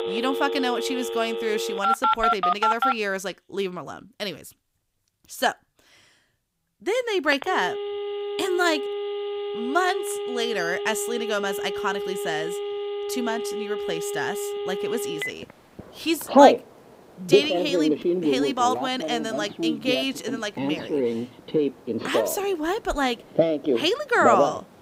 You don't fucking know what she was going through. She wanted support. They've been together for years. Like, leave him alone. Anyways. So then they break up. And like months later, as Selena Gomez iconically says, two months and you replaced us like it was easy. He's like. Dating Haley Haley Baldwin and then like engaged and then like married. I'm sorry, what? But like, Haley girl,